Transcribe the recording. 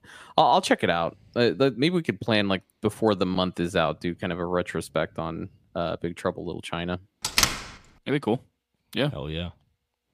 i'll, I'll check it out uh, the, maybe we could plan like before the month is out do kind of a retrospect on uh big trouble little china it'd be cool yeah hell yeah